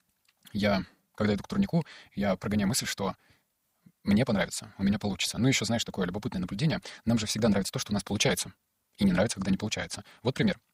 я, когда иду к турнику, я прогоняю мысль, что мне понравится, у меня получится. Ну еще, знаешь, такое любопытное наблюдение. Нам же всегда нравится то, что у нас получается. И не нравится, когда не получается. Вот пример.